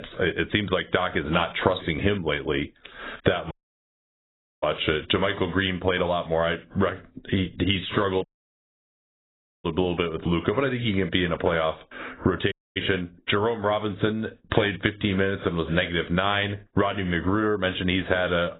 It, it seems like Doc is not trusting him lately that much. Uh, Jamichael Green played a lot more. I He, he struggled a little bit with Luca, but I think he can be in a playoff rotation. Jerome Robinson played 15 minutes and was negative nine. Rodney Magruder mentioned he's had a,